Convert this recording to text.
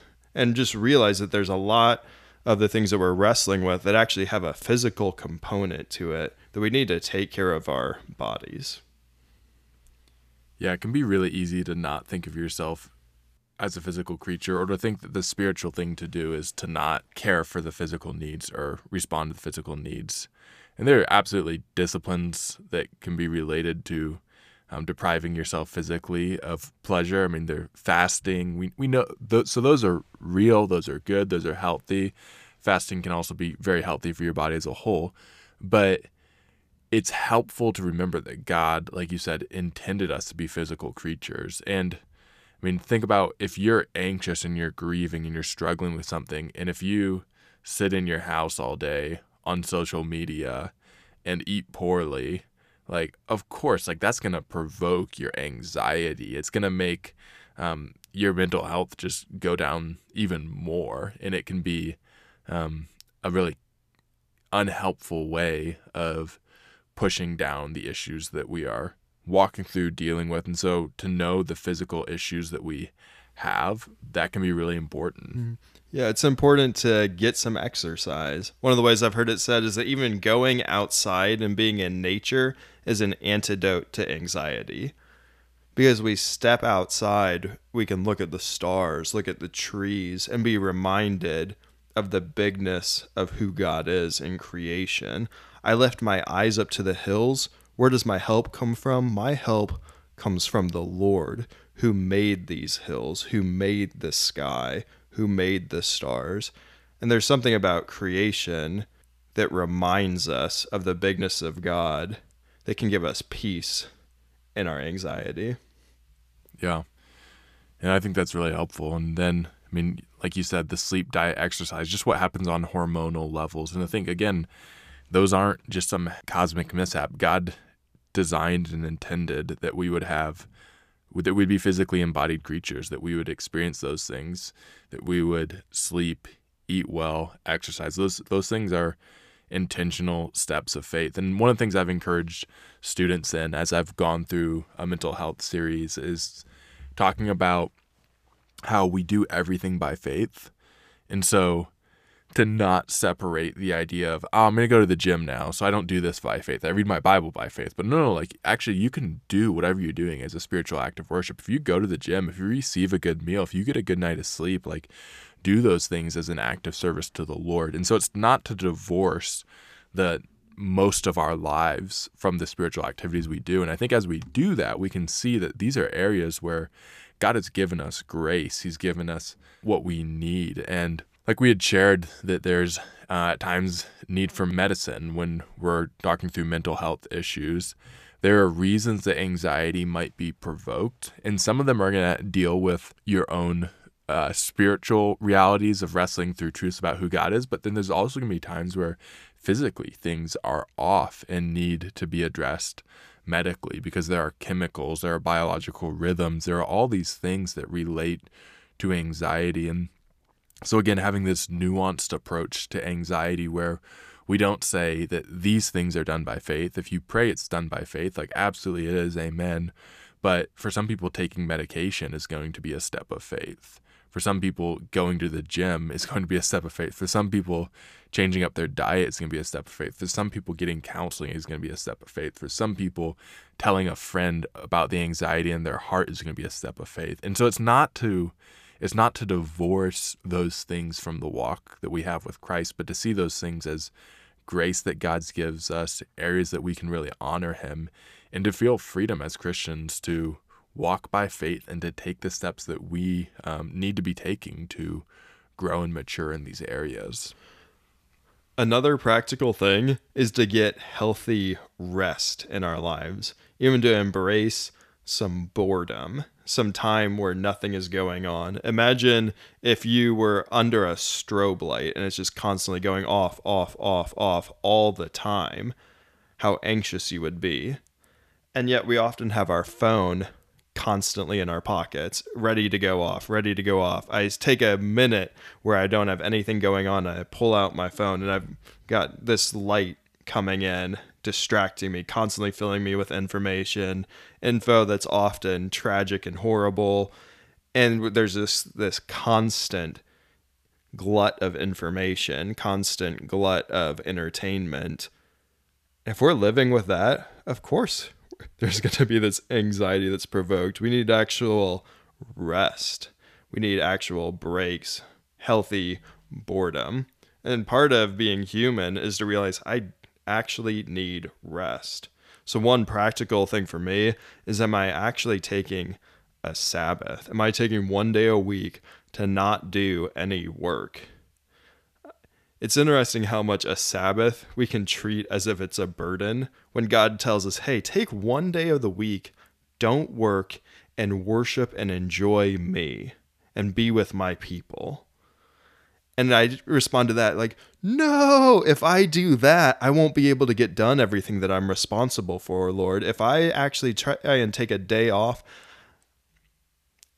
and just realize that there's a lot of the things that we're wrestling with that actually have a physical component to it that we need to take care of our bodies. Yeah, it can be really easy to not think of yourself. As a physical creature, or to think that the spiritual thing to do is to not care for the physical needs or respond to the physical needs, and there are absolutely disciplines that can be related to um, depriving yourself physically of pleasure. I mean, they're fasting. We we know th- so those are real. Those are good. Those are healthy. Fasting can also be very healthy for your body as a whole. But it's helpful to remember that God, like you said, intended us to be physical creatures and i mean think about if you're anxious and you're grieving and you're struggling with something and if you sit in your house all day on social media and eat poorly like of course like that's gonna provoke your anxiety it's gonna make um, your mental health just go down even more and it can be um, a really unhelpful way of pushing down the issues that we are Walking through, dealing with. And so to know the physical issues that we have, that can be really important. Mm -hmm. Yeah, it's important to get some exercise. One of the ways I've heard it said is that even going outside and being in nature is an antidote to anxiety. Because we step outside, we can look at the stars, look at the trees, and be reminded of the bigness of who God is in creation. I lift my eyes up to the hills. Where does my help come from? My help comes from the Lord who made these hills, who made the sky, who made the stars. And there's something about creation that reminds us of the bigness of God that can give us peace in our anxiety. Yeah. And I think that's really helpful. And then, I mean, like you said, the sleep, diet, exercise, just what happens on hormonal levels. And I think, again, those aren't just some cosmic mishap. God designed and intended that we would have that we'd be physically embodied creatures that we would experience those things that we would sleep eat well exercise those those things are intentional steps of faith and one of the things I've encouraged students in as I've gone through a mental health series is talking about how we do everything by faith and so, to not separate the idea of, oh, I'm going to go to the gym now. So I don't do this by faith. I read my Bible by faith. But no, no, like actually you can do whatever you're doing as a spiritual act of worship. If you go to the gym, if you receive a good meal, if you get a good night of sleep, like do those things as an act of service to the Lord. And so it's not to divorce the most of our lives from the spiritual activities we do. And I think as we do that, we can see that these are areas where God has given us grace, He's given us what we need. And like we had shared that there's uh, at times need for medicine when we're talking through mental health issues, there are reasons that anxiety might be provoked, and some of them are gonna deal with your own uh, spiritual realities of wrestling through truths about who God is. But then there's also gonna be times where physically things are off and need to be addressed medically because there are chemicals, there are biological rhythms, there are all these things that relate to anxiety and. So, again, having this nuanced approach to anxiety where we don't say that these things are done by faith. If you pray, it's done by faith. Like, absolutely it is. Amen. But for some people, taking medication is going to be a step of faith. For some people, going to the gym is going to be a step of faith. For some people, changing up their diet is going to be a step of faith. For some people, getting counseling is going to be a step of faith. For some people, telling a friend about the anxiety in their heart is going to be a step of faith. And so, it's not to. It's not to divorce those things from the walk that we have with Christ, but to see those things as grace that God gives us, areas that we can really honor Him, and to feel freedom as Christians to walk by faith and to take the steps that we um, need to be taking to grow and mature in these areas. Another practical thing is to get healthy rest in our lives, even to embrace some boredom. Some time where nothing is going on. Imagine if you were under a strobe light and it's just constantly going off, off, off, off all the time. How anxious you would be. And yet we often have our phone constantly in our pockets, ready to go off, ready to go off. I just take a minute where I don't have anything going on, I pull out my phone and I've got this light coming in distracting me, constantly filling me with information, info that's often tragic and horrible. And there's this this constant glut of information, constant glut of entertainment. If we're living with that, of course, there's going to be this anxiety that's provoked. We need actual rest. We need actual breaks, healthy boredom. And part of being human is to realize I actually need rest. So one practical thing for me is am I actually taking a sabbath? Am I taking one day a week to not do any work? It's interesting how much a sabbath we can treat as if it's a burden when God tells us, "Hey, take one day of the week, don't work and worship and enjoy me and be with my people." And I respond to that like, no, if I do that, I won't be able to get done everything that I'm responsible for, Lord. If I actually try and take a day off,